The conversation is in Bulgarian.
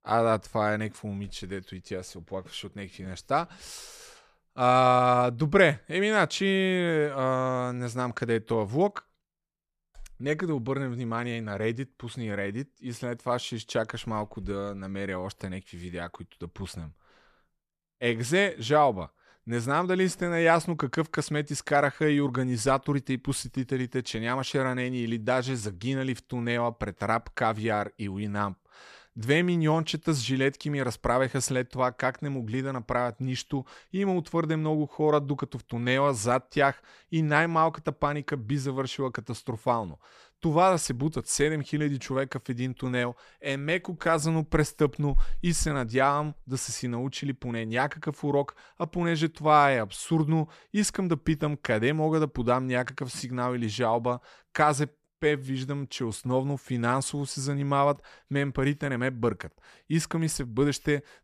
А да, това е някакво момиче, дето и тя се оплакваше от някакви неща. А, добре, еми, значи, не знам къде е този влог. Нека да обърнем внимание и на Reddit, пусни Reddit и след това ще изчакаш малко да намеря още некви видеа, които да пуснем. Екзе, жалба. Не знам дали сте наясно какъв късмет изкараха и организаторите и посетителите, че нямаше ранени или даже загинали в тунела пред Раб Кавиар и Уинамп. Две миньончета с жилетки ми разправяха след това как не могли да направят нищо и имало твърде много хора, докато в тунела зад тях и най-малката паника би завършила катастрофално. Това да се бутат 7000 човека в един тунел е меко казано престъпно и се надявам да са си научили поне някакъв урок, а понеже това е абсурдно, искам да питам къде мога да подам някакъв сигнал или жалба, каза Пев, виждам, че основно финансово се занимават, Мен парите не ме бъркат. Искам и се в бъдеще